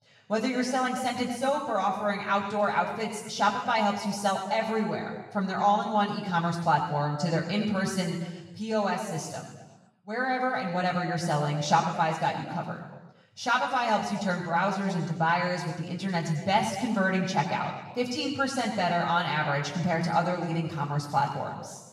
Whether you're selling scented soap or offering outdoor outfits, Shopify helps you sell everywhere from their all in one e commerce platform to their in person POS system. Wherever and whatever you're selling, Shopify's got you covered. Shopify helps you turn browsers into buyers with the internet's best converting checkout, 15% better on average compared to other leading commerce platforms,